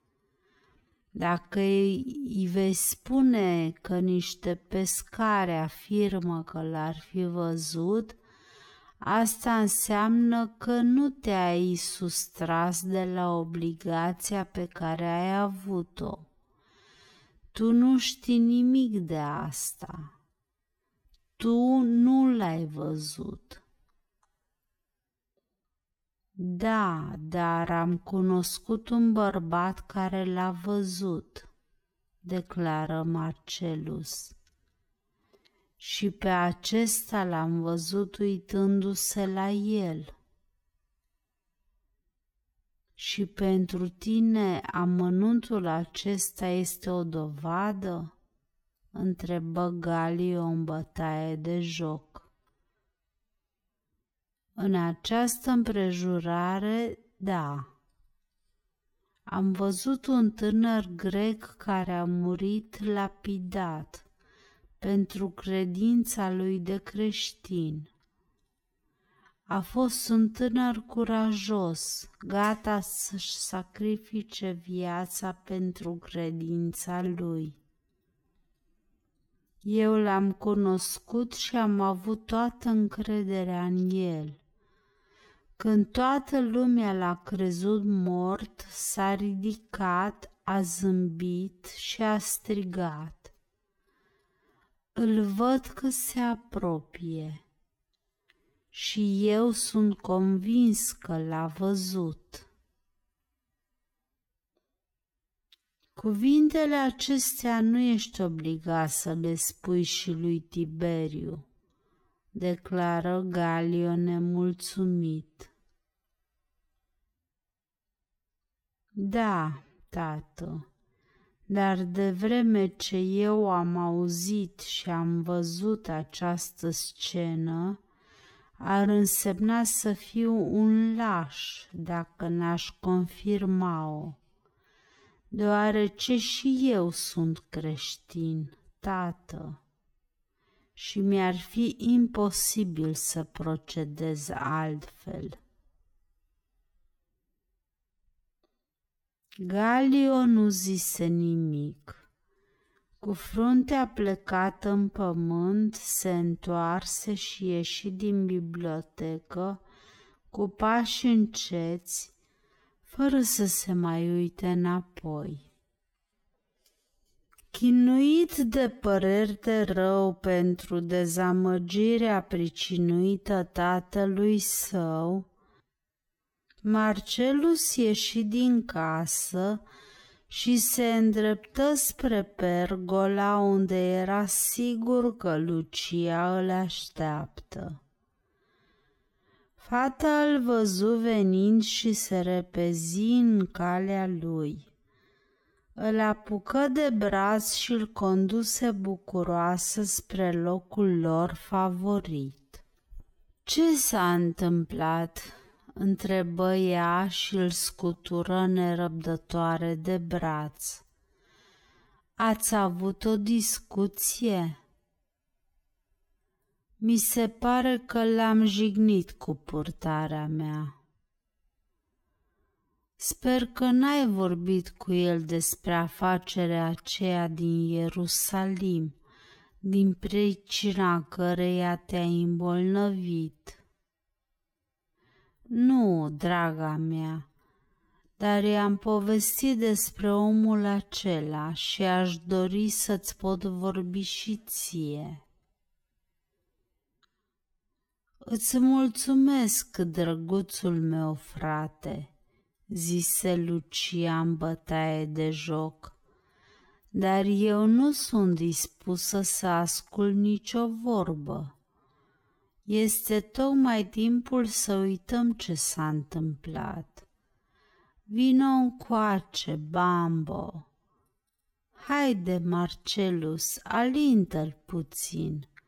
Dacă îi vei spune că niște pescari afirmă că l-ar fi văzut, asta înseamnă că nu te-ai sustras de la obligația pe care ai avut-o. Tu nu știi nimic de asta. Tu nu l-ai văzut. Da, dar am cunoscut un bărbat care l-a văzut, declară Marcelus și pe acesta l-am văzut uitându-se la el. Și pentru tine amănuntul acesta este o dovadă? Întrebă Galio în bătaie de joc. În această împrejurare, da. Am văzut un tânăr grec care a murit lapidat pentru credința lui de creștin. A fost un tânăr curajos, gata să-și sacrifice viața pentru credința lui. Eu l-am cunoscut și am avut toată încrederea în el. Când toată lumea l-a crezut mort, s-a ridicat, a zâmbit și a strigat. Îl văd că se apropie, și eu sunt convins că l-a văzut. Cuvintele acestea nu ești obligat să le spui și lui Tiberiu, declară Galion nemulțumit. Da, tată, dar de vreme ce eu am auzit și am văzut această scenă, ar însemna să fiu un laș dacă n-aș confirma-o. Deoarece și eu sunt creștin, tată, și mi-ar fi imposibil să procedez altfel. Galio nu zise nimic cu fruntea plecată în pământ, se întoarse și ieși din bibliotecă, cu pași înceți, fără să se mai uite înapoi. Chinuit de păreri de rău pentru dezamăgirea pricinuită tatălui său, Marcelus ieși din casă și se îndreptă spre pergola unde era sigur că Lucia îl așteaptă. Fata îl văzu venind și se repezi în calea lui. Îl apucă de braț și îl conduse bucuroasă spre locul lor favorit. Ce s-a întâmplat?" întrebă ea și îl scutură nerăbdătoare de braț. Ați avut o discuție? Mi se pare că l-am jignit cu purtarea mea. Sper că n-ai vorbit cu el despre afacerea aceea din Ierusalim, din pricina căreia te-a îmbolnăvit. Nu, draga mea, dar i-am povestit despre omul acela și aș dori să-ți pot vorbi și ție. Îți mulțumesc, drăguțul meu frate, zise Lucia în bătaie de joc, dar eu nu sunt dispusă să ascult nicio vorbă. Este tocmai timpul să uităm ce s-a întâmplat. Vino încoace, bambo! Haide, Marcelus, alintă-l puțin.